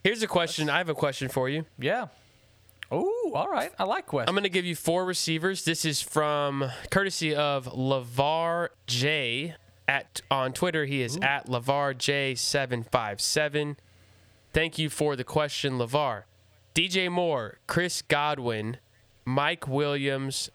Here's a question. Let's... I have a question for you. Yeah. Ooh, all right. I like questions. I'm going to give you four receivers. This is from courtesy of Levar J at on Twitter. He is Ooh. at Levar J seven five seven. Thank you for the question, Levar. DJ Moore, Chris Godwin. Mike Williams,